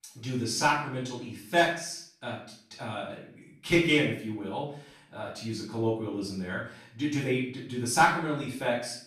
do the sacramental effects, uh, t- uh, kick in, if you will, uh, to use a colloquialism. There, do, do they do, do the sacramental effects